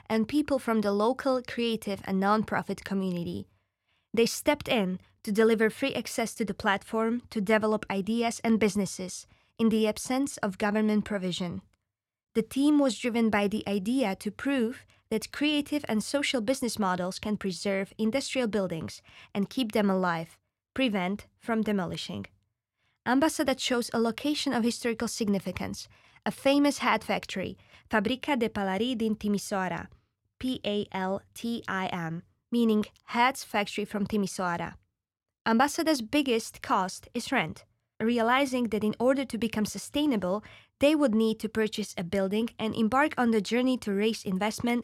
and people from the local creative and nonprofit community. They stepped in to deliver free access to the platform to develop ideas and businesses in the absence of government provision. The team was driven by the idea to prove that creative and social business models can preserve industrial buildings and keep them alive, prevent from demolishing. AMBASSADA chose a location of historical significance – a famous hat factory, Fábrica de Palarí de Timisoara, P-A-L-T-I-M, meaning Hats Factory from Timisoara. AMBASSADA's biggest cost is rent, realizing that in order to become sustainable, they would need to purchase a building and embark on the journey to raise investment